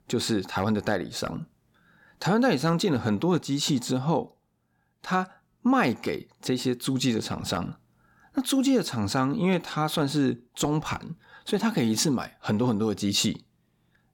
就是台湾的代理商。台湾代理商进了很多的机器之后，他卖给这些租机的厂商。那租机的厂商，因为他算是中盘，所以他可以一次买很多很多的机器